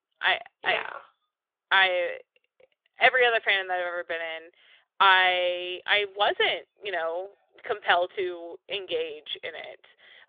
I yeah. I, I every other fandom that I've ever been in, I I wasn't you know compelled to engage in it